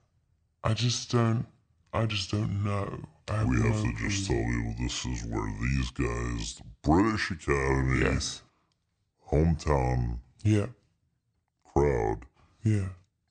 I just don't, I just don't know. I have we no have to clue. just tell people well, this is where these guys, the British Academy, yes. hometown, yeah. crowd, yeah,